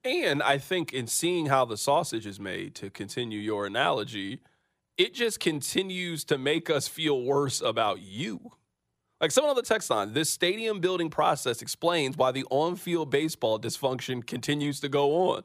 And I think in seeing how the sausage is made, to continue your analogy, it just continues to make us feel worse about you. Like someone on the text line, this stadium building process explains why the on field baseball dysfunction continues to go on.